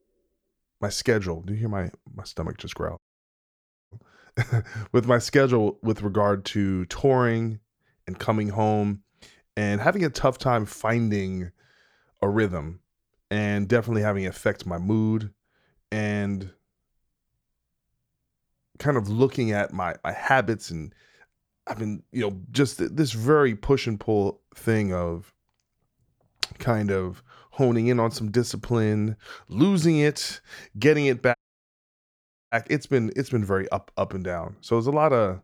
my schedule do you hear my my stomach just growl with my schedule with regard to touring and coming home and having a tough time finding a rhythm and definitely having it affect my mood and kind of looking at my my habits and i've been you know just this very push and pull thing of kind of honing in on some discipline losing it getting it back it's been it's been very up up and down so it's a lot of